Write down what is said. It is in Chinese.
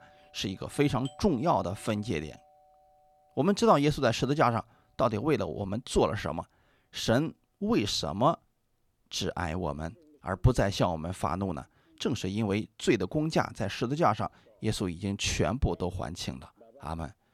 是一个非常重要的分界点。我们知道耶稣在十字架上到底为了我们做了什么？神为什么只爱我们而不再向我们发怒呢？正是因为罪的公价在十字架上，耶稣已经全部都还清了。阿门